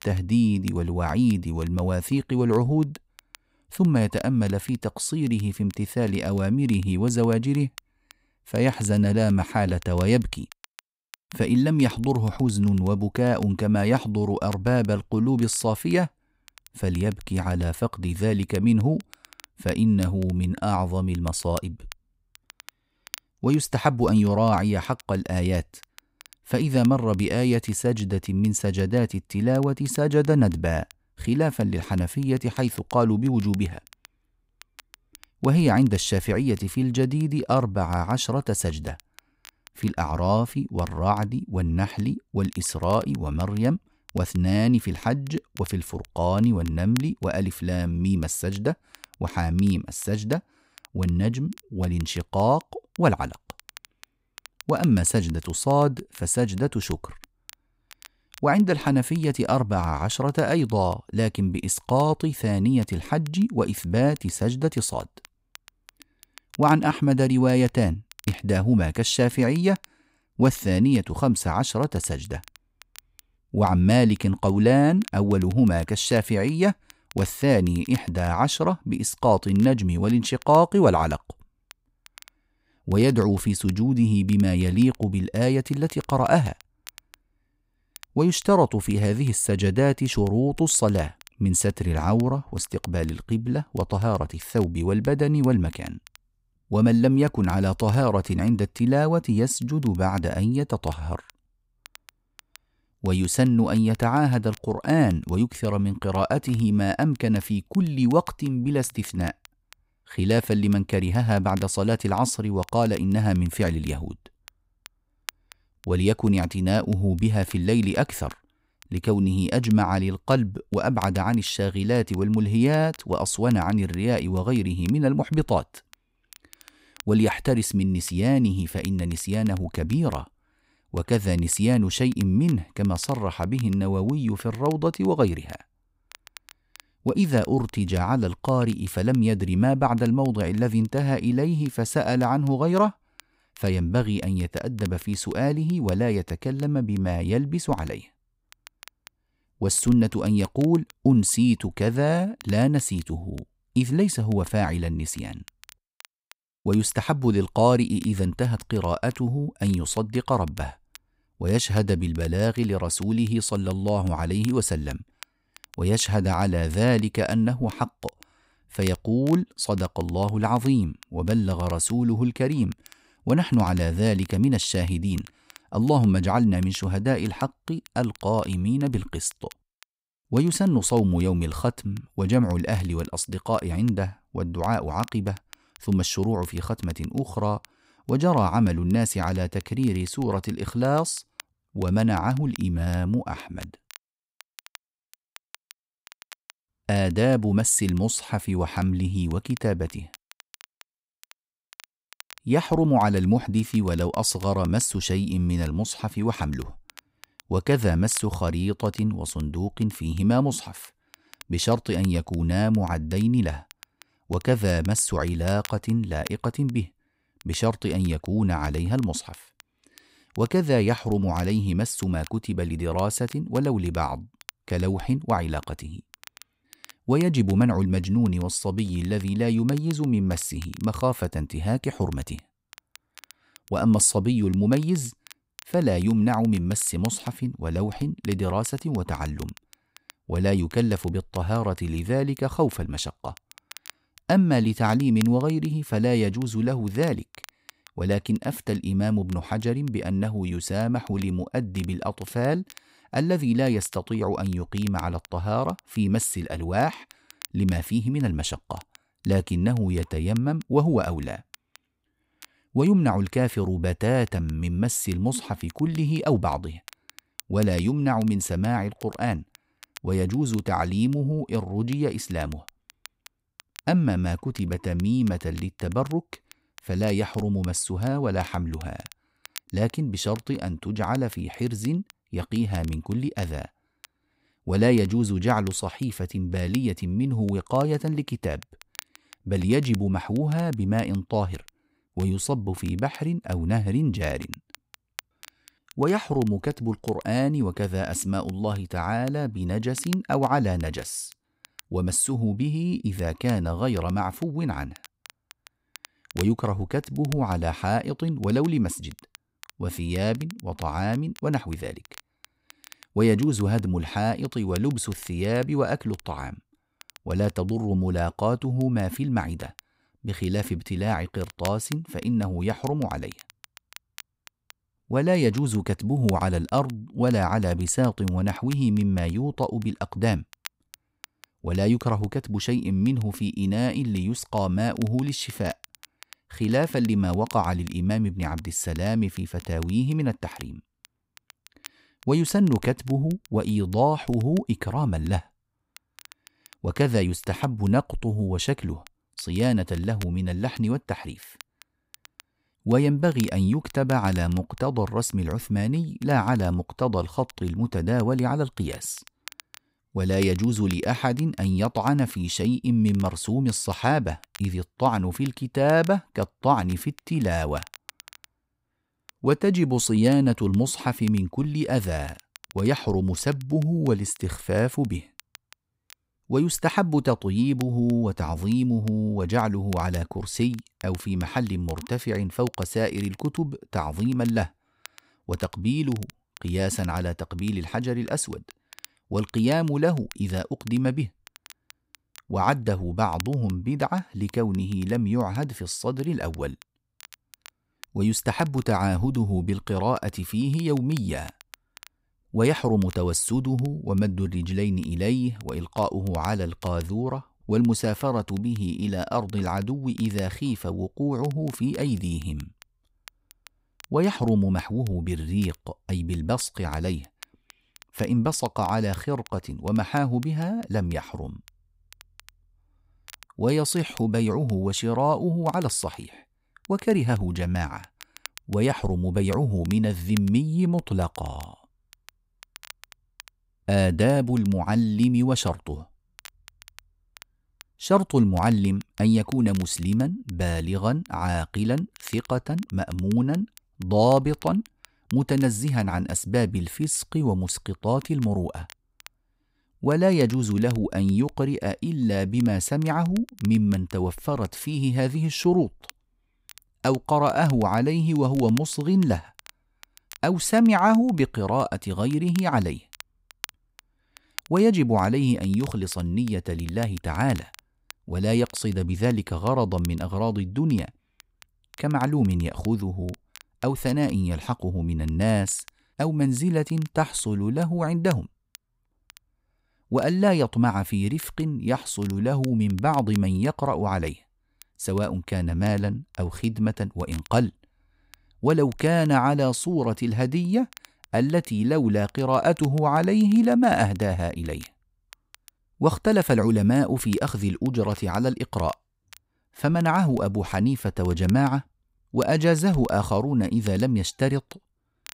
والوعيد والمواثيق والعهود ثم يتامل في تقصيره في امتثال اوامره وزواجره فيحزن لا محاله ويبكي فان لم يحضره حزن وبكاء كما يحضر ارباب القلوب الصافيه فليبكي على فقد ذلك منه فانه من اعظم المصائب ويستحب ان يراعي حق الايات فإذا مر بآية سجدة من سجدات التلاوة سجد ندبا خلافا للحنفية حيث قالوا بوجوبها وهي عند الشافعية في الجديد أربع عشرة سجدة في الأعراف والرعد والنحل والإسراء ومريم واثنان في الحج وفي الفرقان والنمل وألف لام ميم السجدة وحاميم السجدة والنجم والانشقاق والعلق واما سجده صاد فسجده شكر وعند الحنفيه اربع عشره ايضا لكن باسقاط ثانيه الحج واثبات سجده صاد وعن احمد روايتان احداهما كالشافعيه والثانيه خمس عشره سجده وعن مالك قولان اولهما كالشافعيه والثاني احدى عشره باسقاط النجم والانشقاق والعلق ويدعو في سجوده بما يليق بالايه التي قراها ويشترط في هذه السجدات شروط الصلاه من ستر العوره واستقبال القبله وطهاره الثوب والبدن والمكان ومن لم يكن على طهاره عند التلاوه يسجد بعد ان يتطهر ويسن ان يتعاهد القران ويكثر من قراءته ما امكن في كل وقت بلا استثناء خلافا لمن كرهها بعد صلاه العصر وقال انها من فعل اليهود وليكن اعتناؤه بها في الليل اكثر لكونه اجمع للقلب وابعد عن الشاغلات والملهيات واصون عن الرياء وغيره من المحبطات وليحترس من نسيانه فان نسيانه كبيره وكذا نسيان شيء منه كما صرح به النووي في الروضه وغيرها واذا ارتج على القارئ فلم يدر ما بعد الموضع الذي انتهى اليه فسال عنه غيره فينبغي ان يتادب في سؤاله ولا يتكلم بما يلبس عليه والسنه ان يقول انسيت كذا لا نسيته اذ ليس هو فاعل النسيان ويستحب للقارئ اذا انتهت قراءته ان يصدق ربه ويشهد بالبلاغ لرسوله صلى الله عليه وسلم ويشهد على ذلك أنه حق، فيقول: صدق الله العظيم، وبلغ رسوله الكريم، ونحن على ذلك من الشاهدين، اللهم اجعلنا من شهداء الحق القائمين بالقسط. ويسن صوم يوم الختم، وجمع الأهل والأصدقاء عنده، والدعاء عقبه، ثم الشروع في ختمة أخرى، وجرى عمل الناس على تكرير سورة الإخلاص، ومنعه الإمام أحمد. اداب مس المصحف وحمله وكتابته يحرم على المحدث ولو اصغر مس شيء من المصحف وحمله وكذا مس خريطه وصندوق فيهما مصحف بشرط ان يكونا معدين له وكذا مس علاقه لائقه به بشرط ان يكون عليها المصحف وكذا يحرم عليه مس ما كتب لدراسه ولو لبعض كلوح وعلاقته ويجب منع المجنون والصبي الذي لا يميز من مسه مخافه انتهاك حرمته واما الصبي المميز فلا يمنع من مس مصحف ولوح لدراسه وتعلم ولا يكلف بالطهاره لذلك خوف المشقه اما لتعليم وغيره فلا يجوز له ذلك ولكن افتى الامام ابن حجر بانه يسامح لمؤدب الاطفال الذي لا يستطيع ان يقيم على الطهاره في مس الالواح لما فيه من المشقه لكنه يتيمم وهو اولى ويمنع الكافر بتاتا من مس المصحف كله او بعضه ولا يمنع من سماع القران ويجوز تعليمه ان رجي اسلامه اما ما كتب تميمه للتبرك فلا يحرم مسها ولا حملها لكن بشرط ان تجعل في حرز يقيها من كل اذى ولا يجوز جعل صحيفه باليه منه وقايه لكتاب بل يجب محوها بماء طاهر ويصب في بحر او نهر جار ويحرم كتب القران وكذا اسماء الله تعالى بنجس او على نجس ومسه به اذا كان غير معفو عنه ويكره كتبه على حائط ولو لمسجد وثياب وطعام ونحو ذلك ويجوز هدم الحائط ولبس الثياب وأكل الطعام، ولا تضر ملاقاته ما في المعدة، بخلاف ابتلاع قرطاس فإنه يحرم عليه. ولا يجوز كتبه على الأرض ولا على بساط ونحوه مما يوطأ بالأقدام، ولا يكره كتب شيء منه في إناء ليسقى ماؤه للشفاء، خلافا لما وقع للإمام ابن عبد السلام في فتاويه من التحريم. ويسن كتبه وايضاحه اكراما له وكذا يستحب نقطه وشكله صيانه له من اللحن والتحريف وينبغي ان يكتب على مقتضى الرسم العثماني لا على مقتضى الخط المتداول على القياس ولا يجوز لاحد ان يطعن في شيء من مرسوم الصحابه اذ الطعن في الكتابه كالطعن في التلاوه وتجب صيانه المصحف من كل اذى ويحرم سبه والاستخفاف به ويستحب تطيبه وتعظيمه وجعله على كرسي او في محل مرتفع فوق سائر الكتب تعظيما له وتقبيله قياسا على تقبيل الحجر الاسود والقيام له اذا اقدم به وعده بعضهم بدعه لكونه لم يعهد في الصدر الاول ويستحب تعاهده بالقراءه فيه يوميا ويحرم توسده ومد الرجلين اليه والقاؤه على القاذوره والمسافره به الى ارض العدو اذا خيف وقوعه في ايديهم ويحرم محوه بالريق اي بالبصق عليه فان بصق على خرقه ومحاه بها لم يحرم ويصح بيعه وشراؤه على الصحيح وكرهه جماعه ويحرم بيعه من الذمي مطلقا اداب المعلم وشرطه شرط المعلم ان يكون مسلما بالغا عاقلا ثقه مامونا ضابطا متنزها عن اسباب الفسق ومسقطات المروءه ولا يجوز له ان يقرا الا بما سمعه ممن توفرت فيه هذه الشروط او قراه عليه وهو مصغ له او سمعه بقراءه غيره عليه ويجب عليه ان يخلص النيه لله تعالى ولا يقصد بذلك غرضا من اغراض الدنيا كمعلوم ياخذه او ثناء يلحقه من الناس او منزله تحصل له عندهم وان لا يطمع في رفق يحصل له من بعض من يقرا عليه سواء كان مالا او خدمه وان قل ولو كان على صوره الهديه التي لولا قراءته عليه لما اهداها اليه واختلف العلماء في اخذ الاجره على الاقراء فمنعه ابو حنيفه وجماعه واجازه اخرون اذا لم يشترط